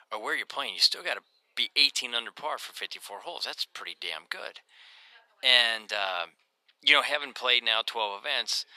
or where you're playing you still got to be 18 under par for 54 holes that's pretty damn good and uh, you know having played now 12 events